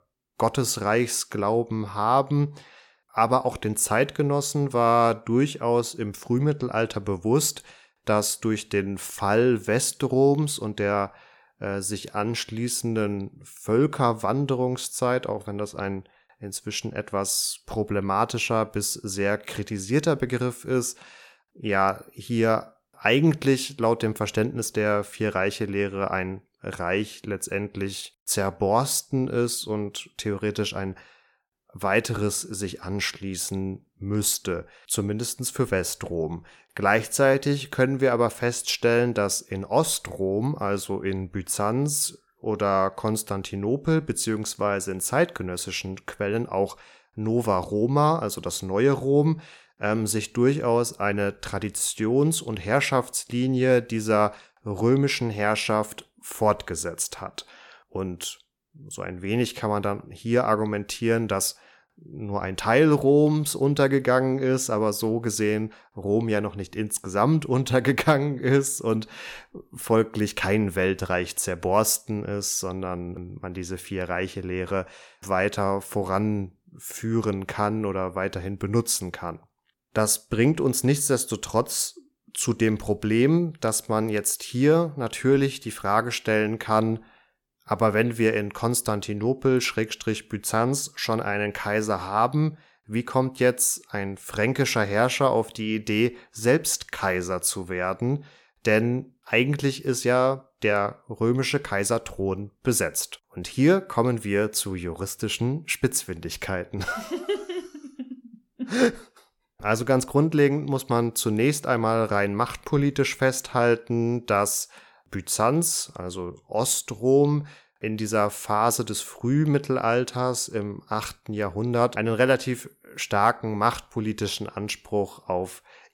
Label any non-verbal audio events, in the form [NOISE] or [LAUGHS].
Gottesreichsglauben haben. Aber auch den Zeitgenossen war durchaus im Frühmittelalter bewusst, dass durch den Fall Westroms und der äh, sich anschließenden Völkerwanderungszeit, auch wenn das ein Inzwischen etwas problematischer bis sehr kritisierter Begriff ist, ja, hier eigentlich laut dem Verständnis der Vier Reiche-Lehre ein Reich letztendlich zerborsten ist und theoretisch ein weiteres sich anschließen müsste, zumindest für Westrom. Gleichzeitig können wir aber feststellen, dass in Ostrom, also in Byzanz, oder Konstantinopel bzw. in zeitgenössischen Quellen auch Nova Roma, also das neue Rom ähm, sich durchaus eine Traditions- und Herrschaftslinie dieser römischen Herrschaft fortgesetzt hat. Und so ein wenig kann man dann hier argumentieren, dass, nur ein Teil Roms untergegangen ist, aber so gesehen, Rom ja noch nicht insgesamt untergegangen ist und folglich kein weltreich zerborsten ist, sondern man diese vier Reiche Lehre weiter voranführen kann oder weiterhin benutzen kann. Das bringt uns nichtsdestotrotz zu dem Problem, dass man jetzt hier natürlich die Frage stellen kann, aber wenn wir in Konstantinopel schrägstrich Byzanz schon einen Kaiser haben, wie kommt jetzt ein fränkischer Herrscher auf die Idee, selbst Kaiser zu werden? Denn eigentlich ist ja der römische Kaiserthron besetzt. Und hier kommen wir zu juristischen Spitzwindigkeiten. [LAUGHS] also ganz grundlegend muss man zunächst einmal rein machtpolitisch festhalten, dass Byzanz, also Ostrom, in dieser Phase des Frühmittelalters im 8. Jahrhundert, einen relativ starken machtpolitischen Anspruch auf